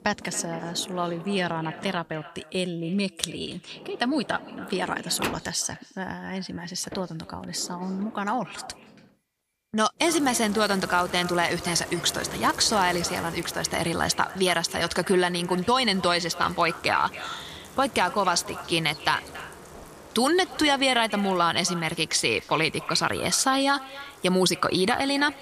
pätkässä sulla oli vieraana terapeutti Elli Mekliin. Keitä muita vieraita sulla tässä ää, ensimmäisessä tuotantokaudessa on mukana ollut? No ensimmäiseen tuotantokauteen tulee yhteensä 11 jaksoa, eli siellä on 11 erilaista vierasta, jotka kyllä niin kuin toinen toisistaan poikkeaa, poikkeaa, kovastikin. Että tunnettuja vieraita mulla on esimerkiksi poliitikko Sari Essaija ja muusikko Iida Elina.